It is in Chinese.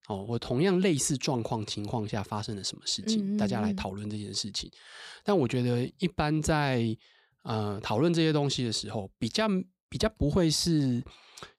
哦，或同样类似状况情况下发生了什么事情，嗯嗯大家来讨论这件事情。但我觉得一般在呃讨论这些东西的时候，比较比较不会是